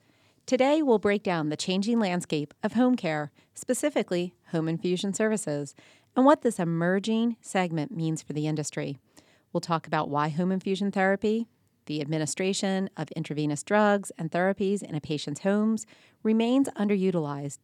Today, we'll break down the changing landscape of home care, specifically home infusion services, and what this emerging segment means for the industry. We'll talk about why home infusion therapy, the administration of intravenous drugs and therapies in a patient's homes, remains underutilized